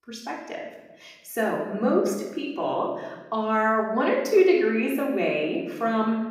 perspective. So, most people are one or two degrees away from